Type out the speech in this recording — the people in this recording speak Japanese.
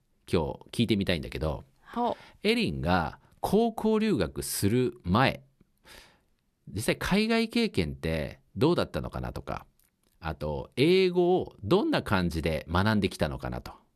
今日聞いてみたいんだけどエリンが高校留学する前実際海外経験ってどうだったのかなとかあと英語をどんな感じで学んできたのかなと。